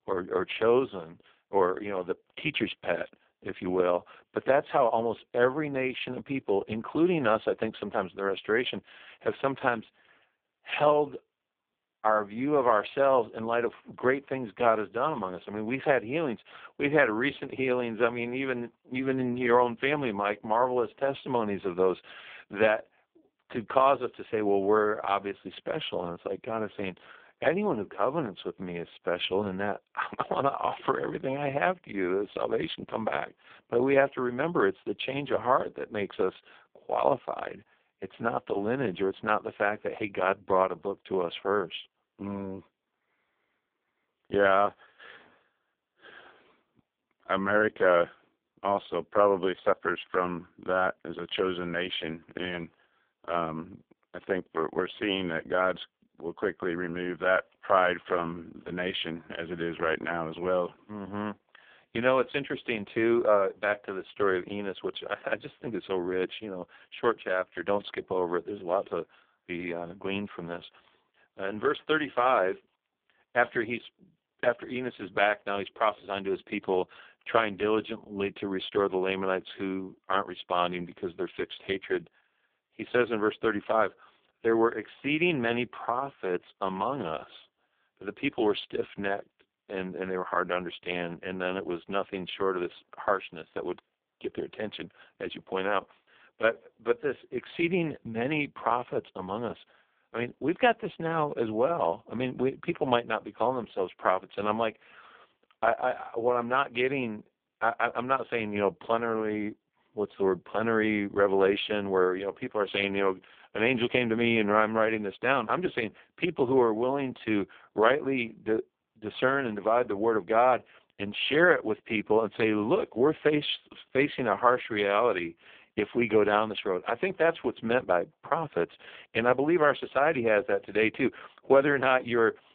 or or chosen or you know the teacher's pet, if you will. But that's how almost every nation of people, including us, I think, sometimes in the restoration, have sometimes held our view of ourselves in light of great things god has done among us i mean we've had healings we've had recent healings i mean even even in your own family mike marvelous testimonies of those that could cause us to say well we're obviously special and it's like god is saying anyone who covenants with me is special in that i want to offer everything i have to you the salvation come back but we have to remember it's the change of heart that makes us qualified it's not the lineage, or it's not the fact that, hey, God brought a book to us first. Mm. Yeah. America also probably suffers from that as a chosen nation. And um, I think we're, we're seeing that God will quickly remove that pride from the nation as it is right now as well. Mm hmm you know it's interesting too uh, back to the story of enos which I, I just think is so rich you know short chapter don't skip over it there's a lot to be uh, gleaned from this uh, in verse 35 after he's after enos is back now he's prophesying to his people trying diligently to restore the lamanites who aren't responding because of their fixed hatred he says in verse 35 there were exceeding many prophets among us but the people were stiff-necked and, and they were hard to understand. And then it was nothing short of this harshness that would get their attention, as you point out. But but this exceeding many prophets among us, I mean, we've got this now as well. I mean, we, people might not be calling themselves prophets. And I'm like, I, I what I'm not getting, I, I'm not saying, you know, plenary, what's the word, plenary revelation where, you know, people are saying, you know, an angel came to me and I'm writing this down. I'm just saying people who are willing to rightly do, discern and divide the word of god and share it with people and say look we're face, facing a harsh reality if we go down this road i think that's what's meant by prophets and i believe our society has that today too whether or not you're